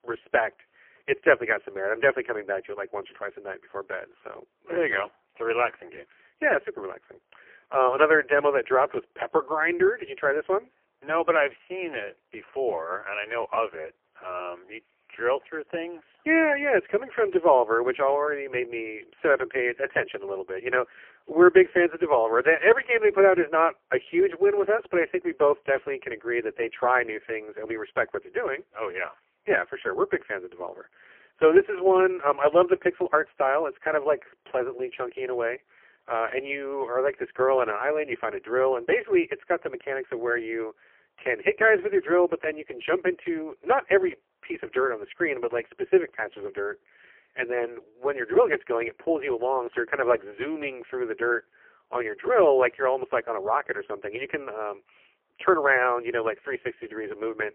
respect, it's definitely got some merit. I'm definitely coming back to it like once or twice a night before bed. So there, there you go. go. It's a relaxing yeah. game. Yeah, super relaxing. Uh, another demo that dropped was Pepper Grinder. Did you try this one? No, but I've seen it before and I know of it. Um, you, drill through things. Yeah, yeah. It's coming from Devolver, which already made me sit up and pay attention a little bit. You know, we're big fans of Devolver. That every game they put out is not a huge win with us, but I think we both definitely can agree that they try new things and we respect what they're doing. Oh yeah. Yeah, for sure. We're big fans of Devolver. So this is one, um I love the pixel art style. It's kind of like pleasantly chunky in a way. Uh, and you are like this girl on an island, you find a drill and basically it's got the mechanics of where you can hit guys with your drill but then you can jump into not every Piece of dirt on the screen, but like specific patches of dirt. And then when your drill gets going, it pulls you along. So you're kind of like zooming through the dirt on your drill, like you're almost like on a rocket or something. And you can um, turn around, you know, like 360 degrees of movement.